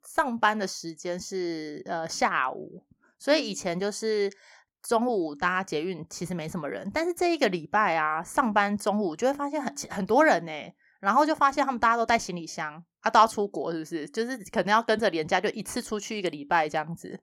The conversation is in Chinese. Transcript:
上班的时间是呃下午。所以以前就是中午大家捷运其实没什么人，但是这一个礼拜啊，上班中午就会发现很很多人呢、欸，然后就发现他们大家都带行李箱啊，都要出国，是不是？就是可能要跟着连家，就一次出去一个礼拜这样子。